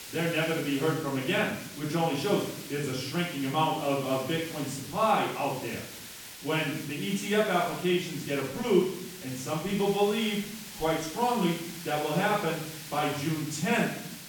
they're never to be heard from again, which only shows there's a shrinking amount of, of Bitcoin supply out there when the ETF applications get approved and some people believe, quite strongly that will happen by June 10th of